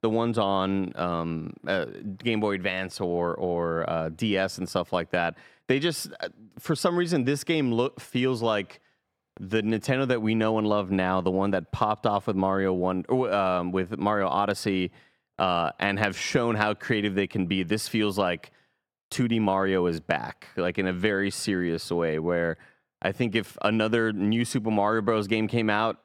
the ones on um, uh, game boy advance or or uh, ds and stuff like that they just for some reason this game lo- feels like the nintendo that we know and love now the one that popped off with mario one or, um, with mario odyssey uh and have shown how creative they can be this feels like 2d mario is back like in a very serious way where i think if another new super mario bros game came out